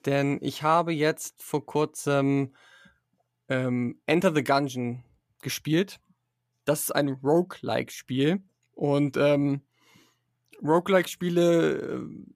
Denn ich habe jetzt vor kurzem ähm, Enter the Gungeon gespielt. Das ist ein Roguelike-Spiel und ähm, Roguelike-Spiele